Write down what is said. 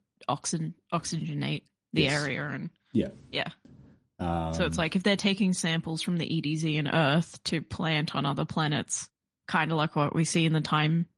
oxygen oxygenate the yes. area and yeah yeah um, so it's like if they're taking samples from the EDZ and Earth to plant on other planets, kind of like what we see in the time